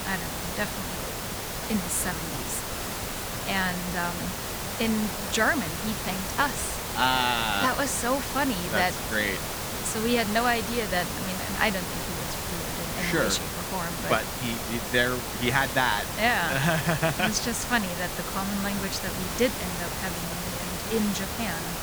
I don't know, definitely old, in his 70s. And um, in German, he thanked us. Uh, that was so funny. That's that, great. So we had no idea that I mean, and I don't think he was fluent in any sure. way, shape, or form. But, but he, he there he had that. Yeah. it's just funny that the common language that we did end up having in the end in Japan